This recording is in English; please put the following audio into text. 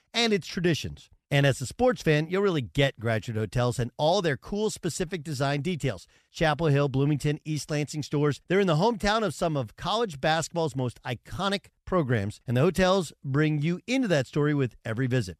and its traditions and as a sports fan you'll really get graduate hotels and all their cool specific design details chapel hill bloomington east lansing stores they're in the hometown of some of college basketball's most iconic programs and the hotels bring you into that story with every visit